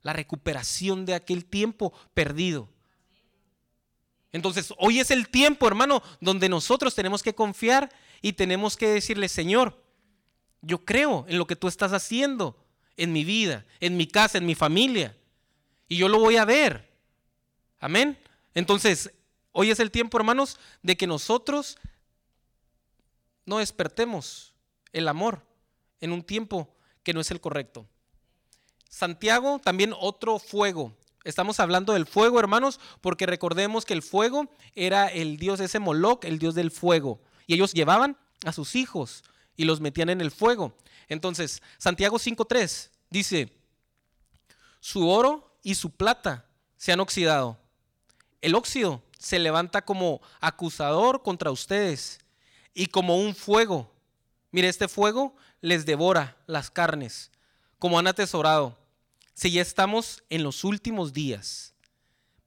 la recuperación de aquel tiempo perdido. Entonces, hoy es el tiempo, hermano, donde nosotros tenemos que confiar y tenemos que decirle, Señor, yo creo en lo que tú estás haciendo, en mi vida, en mi casa, en mi familia, y yo lo voy a ver. Amén. Entonces, hoy es el tiempo, hermanos, de que nosotros no despertemos el amor en un tiempo que no es el correcto. Santiago, también otro fuego. Estamos hablando del fuego, hermanos, porque recordemos que el fuego era el dios, ese Moloch, el dios del fuego. Y ellos llevaban a sus hijos y los metían en el fuego. Entonces, Santiago 5:3 dice: Su oro y su plata se han oxidado. El óxido se levanta como acusador contra ustedes y como un fuego. Mire, este fuego les devora las carnes, como han atesorado. Si ya estamos en los últimos días.